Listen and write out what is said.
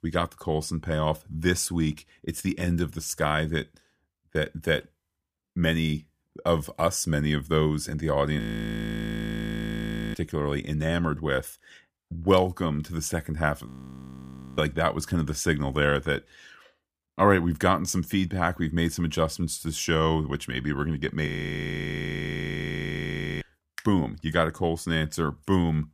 we got the colson payoff this week it's the end of the sky that that that many of us many of those in the audience particularly enamored with welcome to the second half of feel like that was kind of the signal there that Alright, we've gotten some feedback. We've made some adjustments to the show, which maybe we're gonna get made boom. You got a Colson answer, boom,